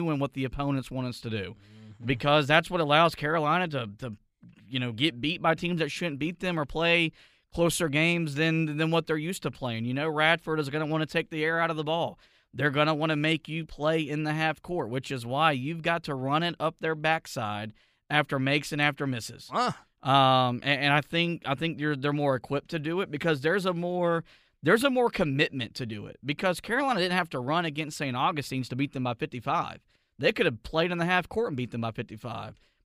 what the opponents want us to do mm-hmm. because that's what allows Carolina to, to you know get beat by teams that shouldn't beat them or play closer games than than what they're used to playing you know Radford is going to want to take the air out of the ball. They're gonna to want to make you play in the half court, which is why you've got to run it up their backside after makes and after misses. Huh. Um and, and I think I think you're they're, they're more equipped to do it because there's a more there's a more commitment to do it. Because Carolina didn't have to run against St. Augustines to beat them by 55. They could have played in the half court and beat them by fifty-five,